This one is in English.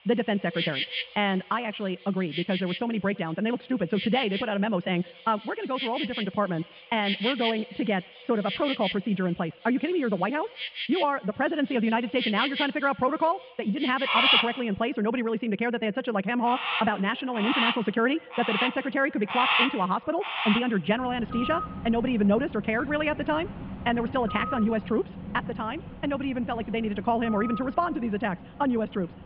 the defense secretary. And I actually agree because there were so many breakdowns and they look stupid. So today they put out a memo saying, uh, we're going to go through all the different departments and we're going to get sort of a protocol procedure in place. Are you kidding me? You're the White House? You are the presidency of the United States and now you're trying to figure out protocol? That you didn't have it obviously correctly in place, or nobody really seemed to care that they had such a like ham-haw about national and international security that the defense secretary could be clocked into a hospital and be under general anesthesia, and nobody even noticed or cared really at the time. And there were still attacks on US troops at the time and nobody even felt like they needed to call him or even to respond to these attacks on u.s troops